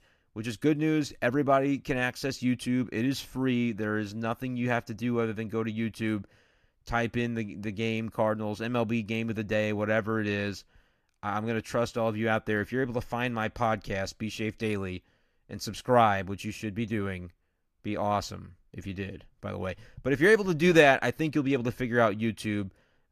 which is good news. Everybody can access YouTube. It is free. There is nothing you have to do other than go to YouTube, type in the, the game, Cardinals, MLB game of the day, whatever it is, I'm going to trust all of you out there. If you're able to find my podcast, Be Shafe Daily, and subscribe, which you should be doing, be awesome if you did, by the way. But if you're able to do that, I think you'll be able to figure out YouTube. Uh,